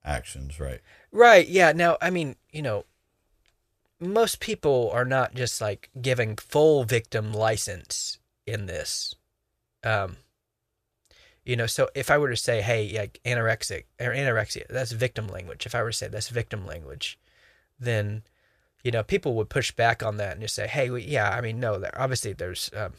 actions, right? Right. Yeah. Now, I mean, you know, most people are not just like giving full victim license in this, um, you know. So if I were to say, "Hey, like anorexic or anorexia," that's victim language. If I were to say that's victim language, then you know people would push back on that and just say hey we, yeah i mean no there, obviously there's um,